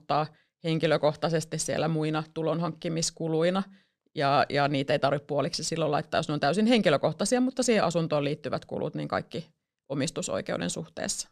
henkilökohtaisesti siellä muina tulon hankkimiskuluina. Ja, ja niitä ei tarvitse puoliksi silloin laittaa, jos ne on täysin henkilökohtaisia, mutta siihen asuntoon liittyvät kulut, niin kaikki omistusoikeuden suhteessa.